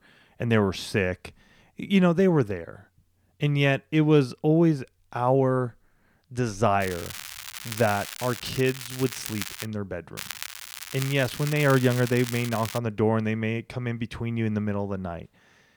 and they were sick, you know, they were there. And yet, it was always our desire that our kids would sleep in their bedroom. And yes, when they are younger, they may knock on the door and they may come in between you in the middle of the night.